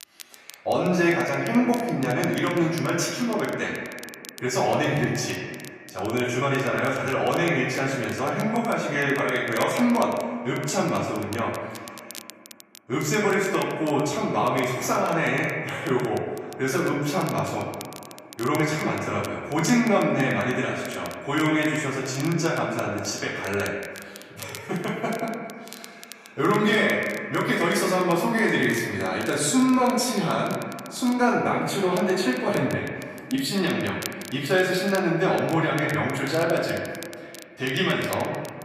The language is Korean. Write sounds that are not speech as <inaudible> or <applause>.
언제 가장 행복했냐면 일 없는 주말 치킨 먹을 때. 그래서 언행일치. 자, 오늘 주말이잖아요. 다들 언행 일치하시면서 행복하시길 바라겠고요. 3번. 읍참마속은요. 읍세 버릴 수도 없고 참 마음이 속상하네. <laughs> 요거. 그래서 읍참마속. 요런 게참 많더라고요. 고진감내 많이들 아시죠? 고용해 주셔서 진짜 감사한데 집에 갈래. <laughs> 요런 게 몇개더 있어서 한번 소개해 드리겠습니다. 일단, 순망치한, 순간 망치로 한대칠뻔 했네. 입신양명, 입사해서 신났는데 업무량에 명줄 짧아짐. 대기만성,